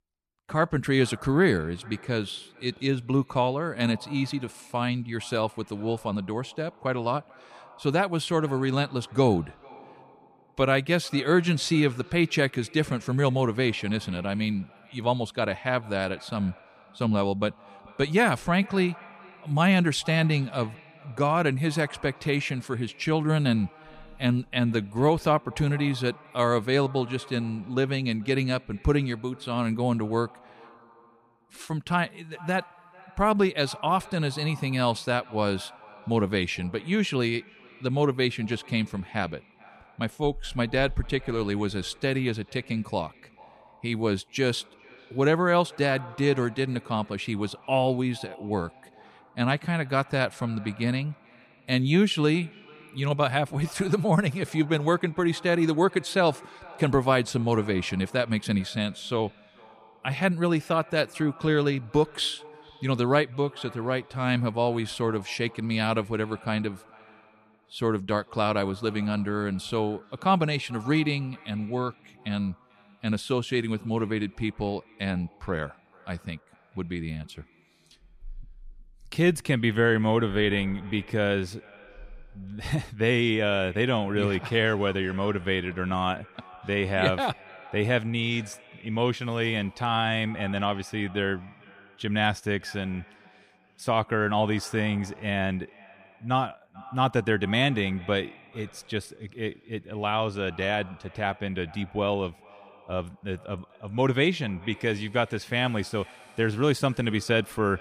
carpentry as a career, is because it is blue collar and it's easy to find yourself with the wolf on the doorstep quite a lot. So that was sort of a relentless goad but i guess the urgency of the paycheck is different from real motivation, isn't it? i mean, you've almost got to have that at some, some level. But, but yeah, frankly, my understanding of god and his expectation for his children and, and, and the growth opportunities that are available just in living and getting up and putting your boots on and going to work from time that probably as often as anything else, that was motivation. but usually the motivation just came from habit. My folks, my dad particularly, was as steady as a ticking clock. He was just whatever else dad did or didn't accomplish, he was always at work. And I kind of got that from the beginning. And usually, you know, about halfway through the morning, if you've been working pretty steady, the work itself can provide some motivation, if that makes any sense. So I hadn't really thought that through clearly. Books, you know, the right books at the right time have always sort of shaken me out of whatever kind of. Sort of dark cloud I was living under, and so a combination of reading and work and and associating with motivated people and prayer, I think, would be the answer. Kids can be very motivating because they uh, they don't really yeah. care whether you're motivated or not. They have yeah. they have needs emotionally and time, and then obviously their gymnastics and soccer and all these things and not not that they're demanding but it's just it, it allows a dad to tap into a deep well of, of of of motivation because you've got this family so there's really something to be said for